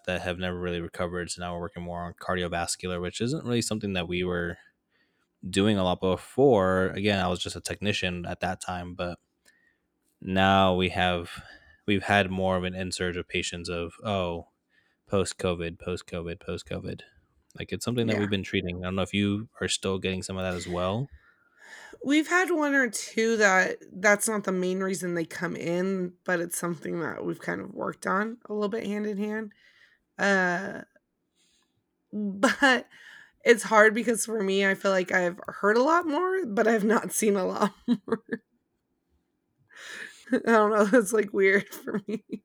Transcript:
that have never really recovered so now we're working more on cardiovascular which isn't really something that we were doing a lot before again i was just a technician at that time but now we have we've had more of an insurge of patients of oh Post COVID, post-COVID, post-COVID. Like it's something that yeah. we've been treating. I don't know if you are still getting some of that as well. We've had one or two that that's not the main reason they come in, but it's something that we've kind of worked on a little bit hand in hand. Uh but it's hard because for me I feel like I've heard a lot more, but I've not seen a lot more. I don't know. That's like weird for me